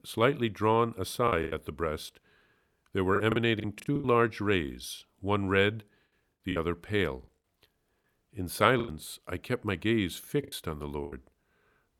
slightly drawn aside at the breast, there were emanating two large rays, one red, the other pale. In silence I kept my gaze fixed on the Lord.